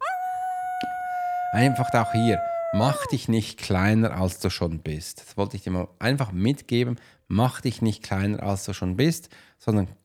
einfach auch hier, mach dich nicht kleiner, als du schon bist. Das wollte ich dir mal einfach mitgeben. Mach dich nicht kleiner, als du schon bist, sondern